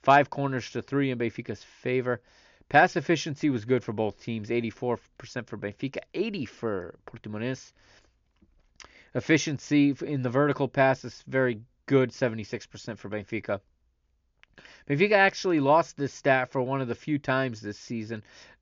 five corners to three in benfica's favor pass efficiency was good for both teams 84% for benfica 80 for portimonense Efficiency in the vertical pass is very good, seventy-six percent for Benfica. Benfica actually lost this stat for one of the few times this season.